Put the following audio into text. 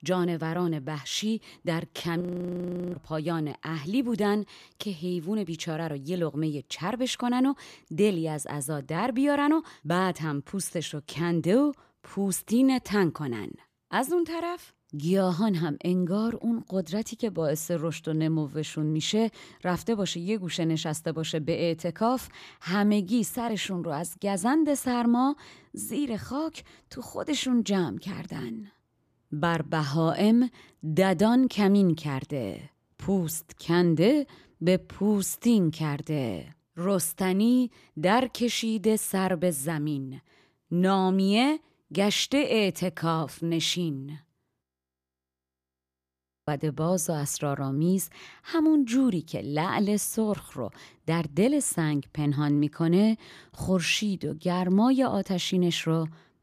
جانوران بحشی در کمین چهار پایان اهلی بودن که حیوان بیچاره رو یه لغمه چربش کنن و دلی از عذا در بیارن و بعد هم پوستش رو کنده و پوستین تن کنن. از اون طرف؟ گیاهان هم انگار اون قدرتی که باعث رشد و نموشون میشه رفته باشه یه گوشه نشسته باشه به اعتکاف همگی سرشون رو از گزند سرما زیر خاک تو خودشون جمع کردن بر بهائم ددان کمین کرده پوست کنده به پوستین کرده رستنی در کشیده سر به زمین نامیه گشته اعتکاف نشین شعبد باز و اسرارآمیز همون جوری که لعل سرخ رو در دل سنگ پنهان میکنه خورشید و گرمای آتشینش رو